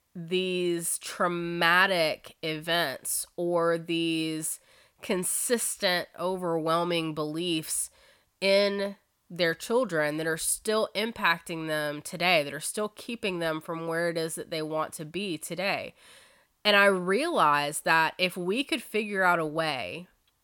these traumatic events or these. Consistent overwhelming beliefs in their children that are still impacting them today, that are still keeping them from where it is that they want to be today. And I realized that if we could figure out a way